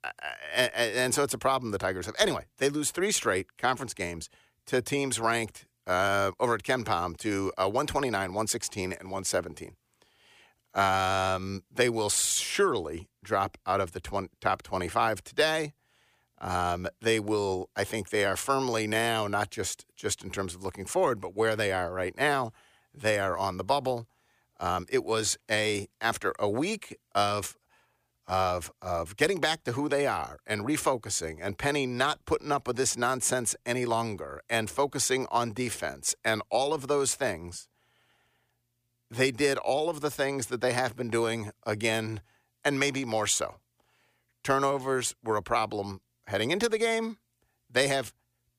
and, and so it's a problem the Tigers have. Anyway, they lose three straight conference games to teams ranked. Uh, over at Ken Palm to uh, 129, 116, and 117. Um, they will surely drop out of the tw- top 25 today. Um, they will, I think, they are firmly now. Not just, just in terms of looking forward, but where they are right now, they are on the bubble. Um, it was a after a week of. Of, of getting back to who they are and refocusing, and Penny not putting up with this nonsense any longer, and focusing on defense, and all of those things, they did all of the things that they have been doing again, and maybe more so. Turnovers were a problem heading into the game. They have